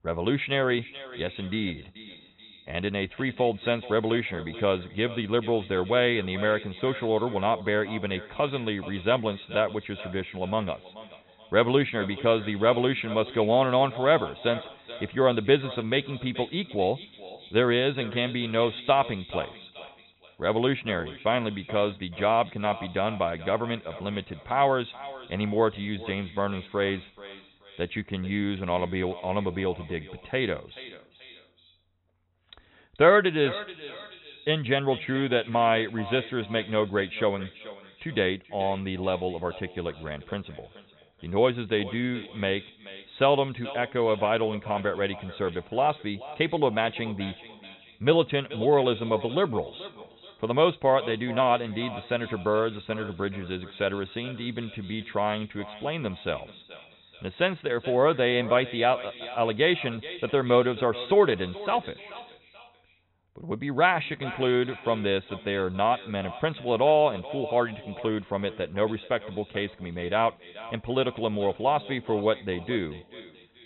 Revolutionary, yes, indeed. And in a threefold sense, revolutionary, because give the liberals their way and the American social order will not bear even a cousinly resemblance to that which is traditional among us. Revolutionary, because the revolution must go on and on forever, since if you are in the business of making people equal, there is and can be no stopping place. Revolutionary, finally, because the job cannot be done by a government of limited powers, anymore, to use James Vernon's phrase, that you can use an automobile, automobile to dig potatoes. Third, it is in general true that my resistors make no great showing to date on the level of articulate grand principle. The noises they do make seldom to echo a vital and combat-ready conservative philosophy capable of matching the militant moralism of the liberals. For the most part, they do not, indeed, the Senator Byrds, the Senator Bridges, etc., seem even to be trying to explain themselves. In a sense, therefore, they invite the a- allegation that their motives are sordid and selfish. But it would be rash to conclude from this that they are not men of principle at all and foolhardy to conclude from it that no respectable case can be made out. In political and moral philosophy, for what they do,